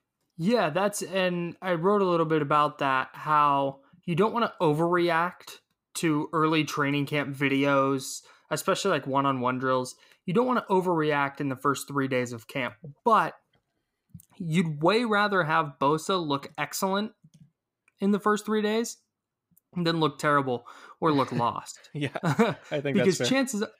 yeah, that's and I wrote a little bit about that. How you don't want to overreact to early training camp videos, especially like one-on-one drills. You don't want to overreact in the first three days of camp, but you'd way rather have Bosa look excellent in the first three days than look terrible or look lost. yeah, I think because that's chances